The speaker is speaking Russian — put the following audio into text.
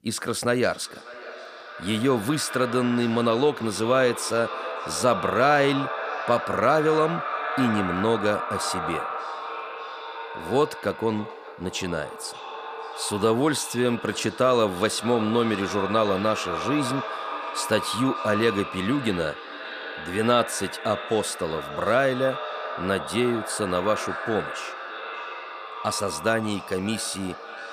из Красноярска. Ее выстраданный монолог называется За Брайль по правилам и немного о себе. Вот как он начинается. С удовольствием прочитала в восьмом номере журнала ⁇ Наша жизнь ⁇ Статью Олега Пелюгина 12 апостолов Брайля надеются на вашу помощь. О создании Комиссии